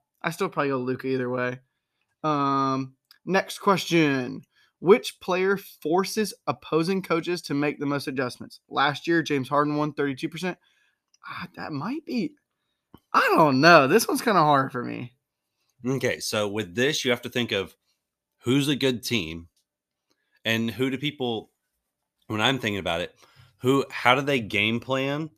I still probably go Luke either way. Um. Next question Which player forces opposing coaches to make the most adjustments? Last year, James Harden won 32%. God, that might be. I don't know. This one's kind of hard for me. Okay. So with this, you have to think of who's a good team and who do people, when I'm thinking about it, who how do they game plan